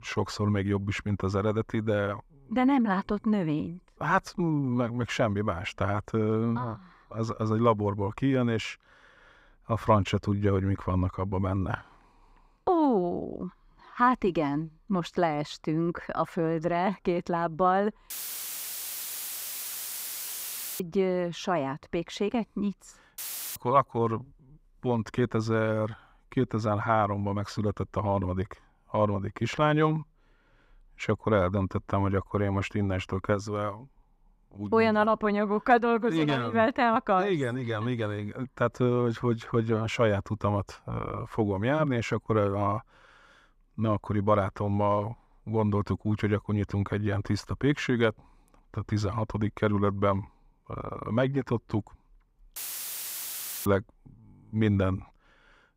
sokszor még jobb is, mint az eredeti, de... De nem látott növényt? Hát, meg, meg semmi más, tehát ah. az, az egy laborból kijön, és a franc se tudja, hogy mik vannak abban benne. Ó, hát igen, most leestünk a földre két lábbal... hogy saját pékséget nyitsz? akkor, akkor pont 2000, 2003-ban megszületett a harmadik, harmadik kislányom, és akkor eldöntöttem, hogy akkor én most innestől kezdve... Olyan a alapanyagokkal dolgozom, igen, amivel te akarsz. Igen, igen, igen, igen. igen. Tehát, hogy, hogy, a saját utamat fogom járni, és akkor a, a, a akkori barátommal gondoltuk úgy, hogy akkor nyitunk egy ilyen tiszta pékséget. A 16. kerületben megnyitottuk, tényleg minden,